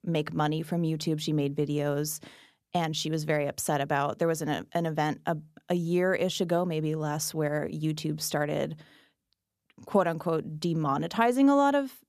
make money from YouTube. She made videos. and she was very upset about There was an, an event a, a year-ish ago, maybe less where YouTube started. "Quote unquote," demonetizing a lot of